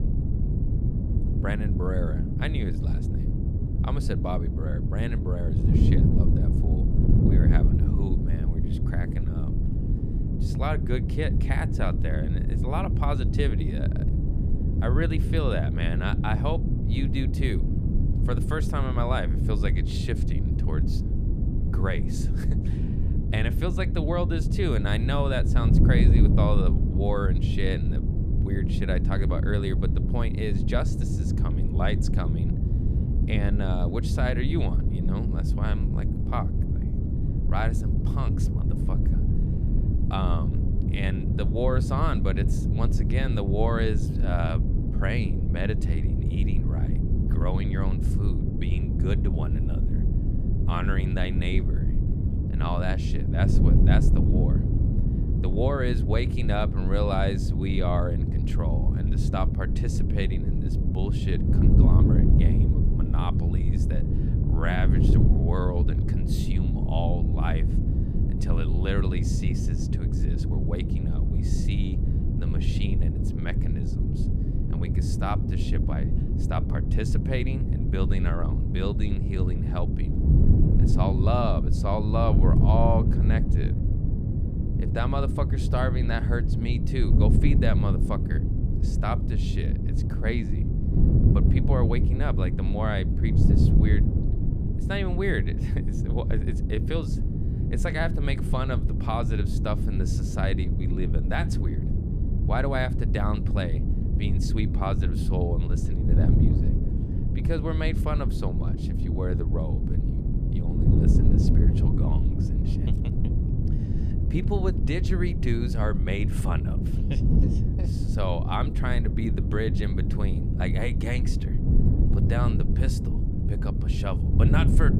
Brandon Barrera. I knew his last name. I almost said Bobby Barrera. Brandon Barrera is the shit. Love that fool. We were having a hoop, man. We we're just cracking up. Just a lot of good cats out there, and it's a lot of positivity. I really feel that, man. I hope you do too. For the first time in my life, it feels like it's shifting towards grace. and it feels like the world is too. And I know that sounds crazy with all the war and shit and the weird shit I talked about earlier, but the point is justice is coming, light's coming. And uh, which side are you on? You know? That's why I'm like Pac like, Riders and Punks, motherfucker. Um and the war is on, but it's once again, the war is uh, praying, meditating, eating right, growing your own food, being good to one another, honoring thy neighbor and all that shit. that's what that's the war. The war is waking up and realize we are in control and to stop participating in this bullshit conglomerate game of monopolies that ravage the world and consume all life until it literally ceases to exist we're waking up we see the machine and its mechanisms and we can stop this shit by stop participating and building our own building healing helping it's all love it's all love we're all connected if that motherfucker's starving that hurts me too go feed that motherfucker stop this shit it's crazy but people are waking up like the more i preach this weird it's not even weird it's it's it feels it's like I have to make fun of the positive stuff in the society we live in. That's weird. Why do I have to downplay being sweet positive soul and listening to that music? Because we're made fun of so much if you wear the robe and you you only listen to spiritual gongs and shit. People with didgeridoo's are made fun of. so, I'm trying to be the bridge in between. Like, hey gangster, put down the pistol, pick up a shovel, but not for